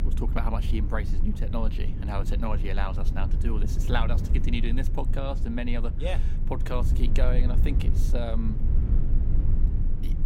was talking about how much she embraces new technology and how technology allows us now to do all this it's allowed us to continue doing this podcast and many other yeah. podcasts to keep going, and I think it's um